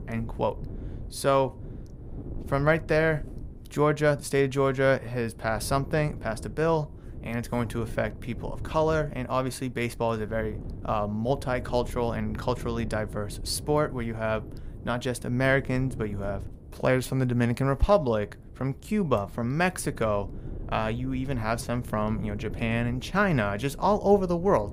End quote. So, from right there, Georgia, the state of Georgia, has passed something, passed a bill, and it's going to affect people of color. And obviously, baseball is a very uh, multicultural and culturally diverse sport, where you have not just Americans, but you have players from the Dominican Republic, from Cuba, from Mexico. Uh, you even have some from you know Japan and China, just all over the world.